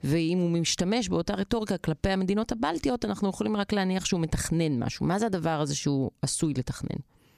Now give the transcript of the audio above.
ואם הוא משתמש באותה רטוריקה כלפי המדינות הבלטיות, אנחנו יכולים רק להניח שהוא מתכנן משהו. מה זה הדבר הזה שהוא עשוי לתכנן?